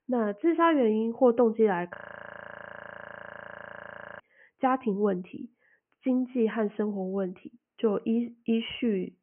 那自杀原因或动机来看、家庭问题、经济和生活问题，就依依序